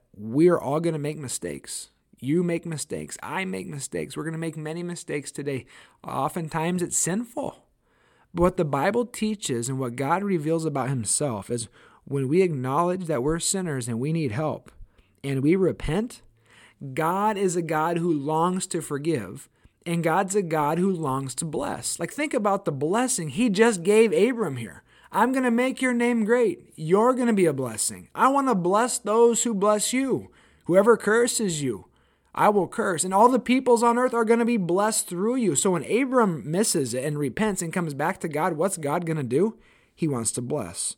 we are all gonna make mistakes. You make mistakes. I make mistakes. We're gonna make many mistakes today. Oftentimes it's sinful. But what the Bible teaches and what God reveals about Himself is when we acknowledge that we're sinners and we need help and we repent, God is a God who longs to forgive and God's a God who longs to bless. Like, think about the blessing He just gave Abram here. I'm going to make your name great. You're going to be a blessing. I want to bless those who bless you. Whoever curses you, I will curse. And all the peoples on earth are going to be blessed through you. So when Abram misses it and repents and comes back to God, what's God going to do? He wants to bless.